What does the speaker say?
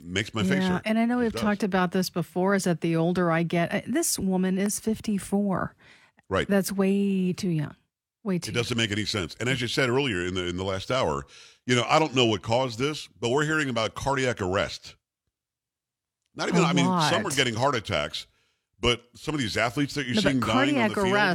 makes my yeah. face. Hurt. and I know it we've does. talked about this before. Is that the older I get, I, this woman is fifty-four. Right. That's way too young. Way too. It doesn't young. make any sense. And as you said earlier in the in the last hour, you know I don't know what caused this, but we're hearing about cardiac arrest. Not even. A I lot. mean, some are getting heart attacks, but some of these athletes that you're no, seeing but dying on the cardiac